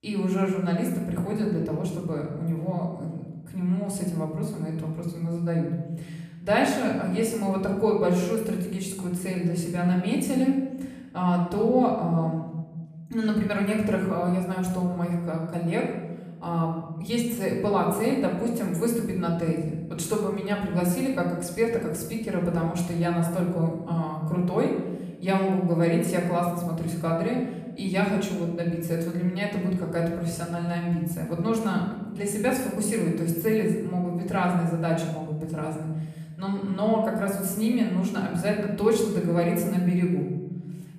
и уже журналисты приходят для того, чтобы у него к нему с этим вопросом и этот вопрос ему задают. Дальше, если мы вот такую большую стратегическую цель для себя наметили, то, ну, например, у некоторых я знаю, что у моих коллег есть была цель допустим выступить на тейде вот чтобы меня пригласили как эксперта как спикера потому что я настолько э, крутой я могу говорить я классно смотрюсь в кадре и я хочу вот добиться этого вот, для меня это будет какая-то профессиональная амбиция вот нужно для себя сфокусировать то есть цели могут быть разные задачи могут быть разные но, но как раз вот с ними нужно обязательно точно договориться на берегу